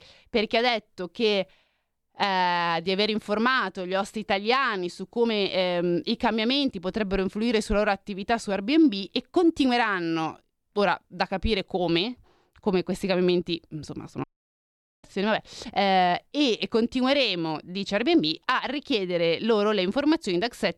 perché ha detto che, eh, di aver informato gli host italiani su come ehm, i cambiamenti potrebbero influire sulla loro attività su Airbnb e continueranno, ora da capire come. Come questi cambiamenti insomma, sono rendicontazione vabbè. Eh, e, e continueremo, dice Airbnb, a richiedere loro le informazioni DAX